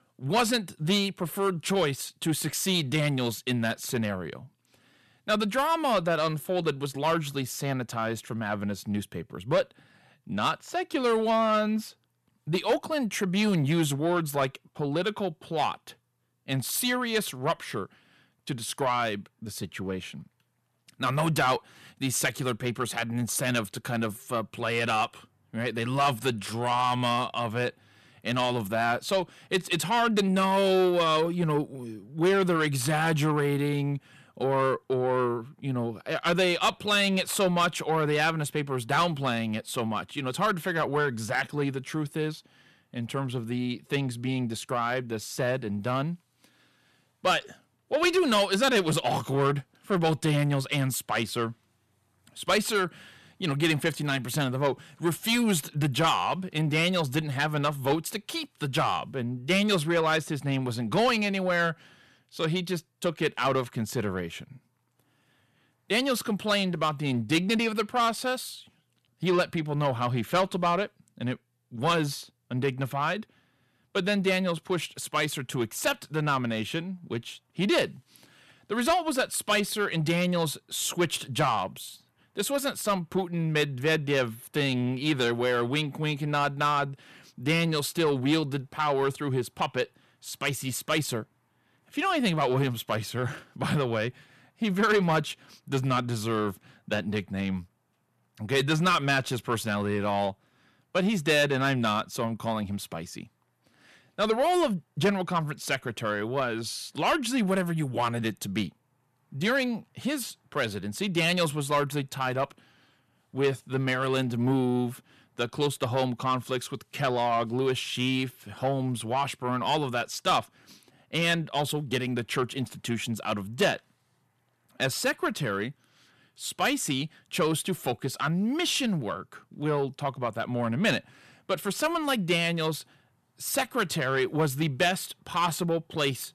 wasn't the preferred choice to succeed Daniels in that scenario. Now, the drama that unfolded was largely sanitized from Adventist newspapers, but not secular ones. The Oakland Tribune used words like political plot. And serious rupture, to describe the situation. Now, no doubt, these secular papers had an incentive to kind of uh, play it up, right? They love the drama of it and all of that. So it's it's hard to know, uh, you know, where they're exaggerating or or you know, are they upplaying it so much, or are the avenus papers downplaying it so much? You know, it's hard to figure out where exactly the truth is in terms of the things being described, as said and done. But what we do know is that it was awkward for both Daniels and Spicer. Spicer, you know, getting 59% of the vote, refused the job, and Daniels didn't have enough votes to keep the job. And Daniels realized his name wasn't going anywhere, so he just took it out of consideration. Daniels complained about the indignity of the process. He let people know how he felt about it, and it was undignified but then daniels pushed spicer to accept the nomination which he did the result was that spicer and daniels switched jobs this wasn't some putin-medvedev thing either where wink wink and nod nod daniel still wielded power through his puppet spicy spicer if you know anything about william spicer by the way he very much does not deserve that nickname okay it does not match his personality at all but he's dead and i'm not so i'm calling him spicy now, the role of General Conference Secretary was largely whatever you wanted it to be. During his presidency, Daniels was largely tied up with the Maryland move, the close to home conflicts with Kellogg, Lewis Sheaf, Holmes, Washburn, all of that stuff, and also getting the church institutions out of debt. As Secretary, Spicy chose to focus on mission work. We'll talk about that more in a minute. But for someone like Daniels, Secretary was the best possible place